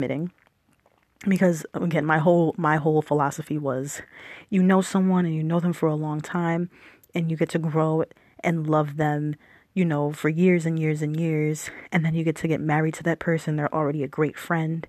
Because again, my whole my whole philosophy was, you know, someone and you know them for a long time, and you get to grow and love them you know for years and years and years and then you get to get married to that person they're already a great friend